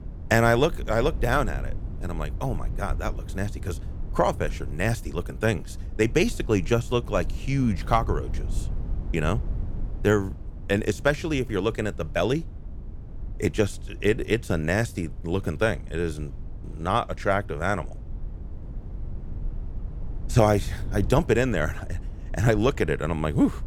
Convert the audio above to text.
and i look i look down at it and i'm like oh my god that looks nasty because Crawfish are nasty looking things. They basically just look like huge cockroaches, you know? They're, and especially if you're looking at the belly, it just, it it's a nasty looking thing. It is an not an attractive animal. So I I dump it in there and I, and I look at it and I'm like, whoo,